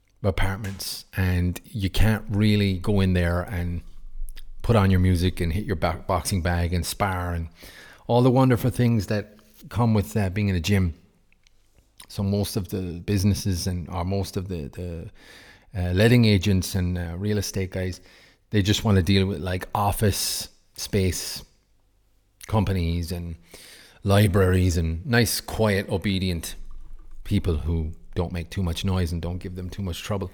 Apartments, and you can't really go in there and put on your music and hit your boxing bag and spar and all the wonderful things that come with that being in a gym. So most of the businesses and or most of the the uh, letting agents and uh, real estate guys, they just want to deal with like office space companies and libraries and nice, quiet, obedient people who. Don't make too much noise and don't give them too much trouble.